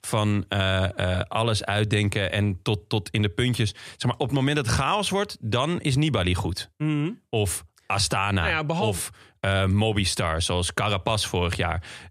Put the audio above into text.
van uh, uh, alles uitdenken en tot, tot in de puntjes. Zeg maar, op het moment dat het chaos wordt, dan is Nibali goed. Mm-hmm. Of Astana, nou ja, behalve... of. Uh, Moby Star, zoals Carapas vorig jaar.